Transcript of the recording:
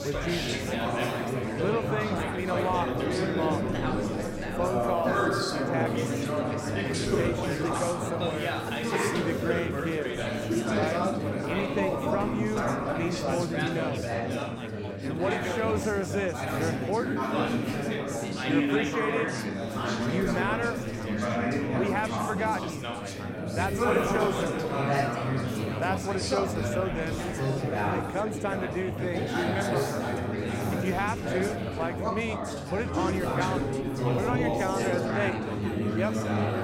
with jesus little things mean a lot to your mom phone calls texts invitations to go somewhere to see the grandkids right anything from you means more than you know and what it shows her is this you're important you're appreciated. You matter. We haven't forgotten you. That's what it shows her. That's what it shows her. So then, when it comes time to do things, remember her. If you have to, like for me, put it on your calendar. Put it on your calendar as a date. Yep,